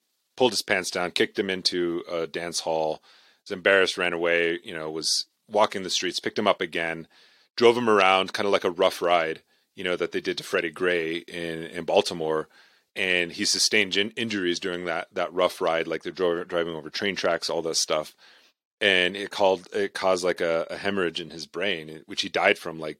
pulled his pants down, kicked him into a dance hall. Embarrassed, ran away. You know, was walking the streets. Picked him up again, drove him around, kind of like a rough ride. You know that they did to Freddie Gray in, in Baltimore, and he sustained injuries during that that rough ride, like they're dro- driving over train tracks, all this stuff. And it called it caused like a, a hemorrhage in his brain, which he died from